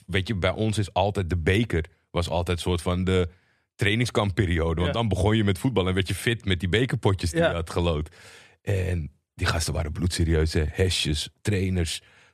weet je, bij ons is altijd de beker, was altijd een soort van de trainingskampperiode. Want yeah. dan begon je met voetbal en werd je fit met die bekerpotjes die yeah. je had geloot. En die gasten waren bloedserieuze hesjes, trainers.